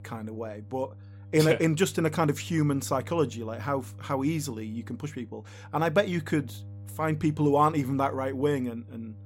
kind of way but in yeah. a, in just in a kind of human psychology like how how easily you can push people and i bet you could find people who aren't even that right wing and and